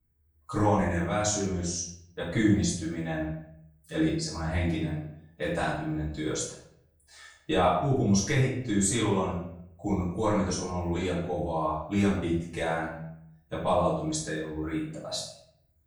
krooninen väsymys ja kyynistyminen, eli semmoinen henkinen etääntyminen työstä. Ja uupumus kehittyy silloin, kun kuormitus on ollut liian kovaa, liian pitkään ja palautumista ei ollut riittävästi.